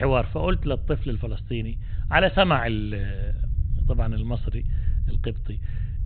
فقلت للطفل الفلسطيني على سمع طبعا المصري القبطي